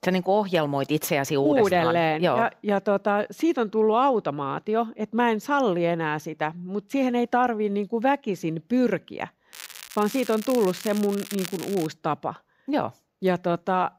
Sä niin kuin ohjelmoit itseäsi uudestaan. uudelleen. Joo. Ja, ja tota, siitä on tullut automaatio, että mä en salli enää sitä, mutta siihen ei tarvitse niinku väkisin pyrkiä, vaan siitä on tullut se mun niinku, uusi tapa. Joo. Ja tota,